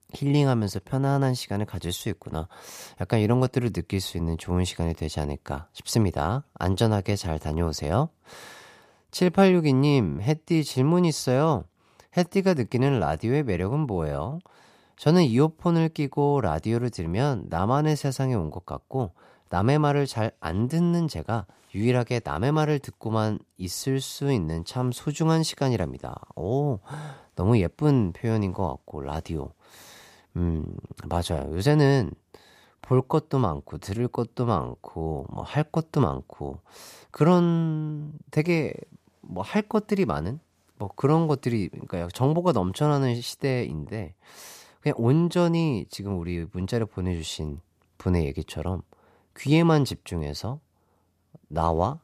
힐링하면서 편안한 시간을 가질 수 있구나. 약간 이런 것들을 느낄 수 있는 좋은 시간이 되지 않을까 싶습니다. 안전하게 잘 다녀오세요. 7862님, 햇띠 질문 있어요. 햇띠가 느끼는 라디오의 매력은 뭐예요? 저는 이어폰을 끼고 라디오를 들면 나만의 세상에 온것 같고, 남의 말을 잘안 듣는 제가 유일하게 남의 말을 듣고만 있을 수 있는 참 소중한 시간이랍니다. 오, 너무 예쁜 표현인 것 같고, 라디오. 음, 맞아요. 요새는 볼 것도 많고, 들을 것도 많고, 뭐, 할 것도 많고, 그런, 되게, 뭐, 할 것들이 많은? 뭐, 그런 것들이, 그러니까 정보가 넘쳐나는 시대인데, 그냥 온전히 지금 우리 문자를 보내주신 분의 얘기처럼, 귀에만 집중해서, 나와,